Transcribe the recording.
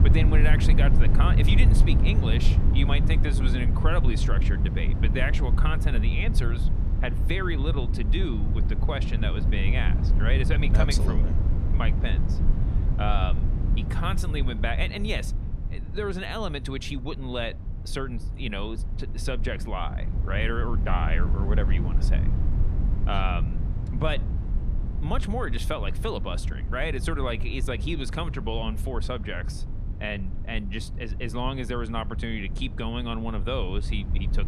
but then when it actually got to the con if you didn't speak english you might think this was an incredibly structured debate but the actual content of the answers had very little to do with the question that was being asked, right? I mean, coming Absolutely. from Mike Pence, um, he constantly went back. And, and yes, there was an element to which he wouldn't let certain, you know, t- subjects lie, right, or, or die, or, or whatever you want to say. Um, but much more, it just felt like filibustering, right? It's sort of like it's like he was comfortable on four subjects, and and just as as long as there was an opportunity to keep going on one of those, he he